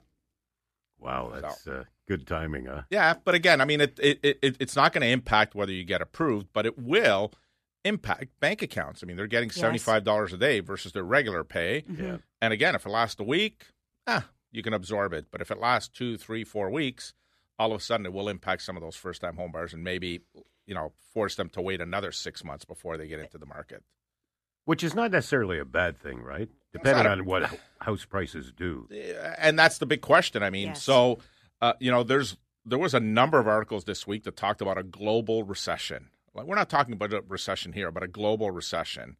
wow that's uh, good timing huh? yeah but again i mean it, it, it it's not going to impact whether you get approved but it will impact bank accounts i mean they're getting $75 yes. a day versus their regular pay mm-hmm. yeah. and again if it lasts a week eh, you can absorb it but if it lasts two three four weeks all of a sudden it will impact some of those first-time homebuyers and maybe you know force them to wait another six months before they get into the market which is not necessarily a bad thing right depending a- on what house prices do and that's the big question i mean yes. so uh, you know there's there was a number of articles this week that talked about a global recession like we're not talking about a recession here but a global recession